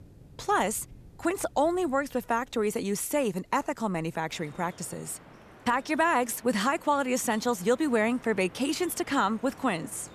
Plus, Quince only works with factories that use safe and ethical manufacturing practices. Pack your bags with high-quality essentials you'll be wearing for vacations to come with Quince.